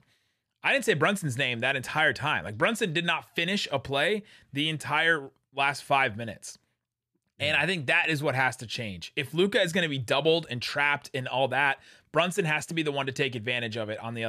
I didn't say Brunson's name that entire time. Like Brunson did not finish a play the entire last five minutes. And I think that is what has to change. If Luca is going to be doubled and trapped and all that, Brunson has to be the one to take advantage of it on the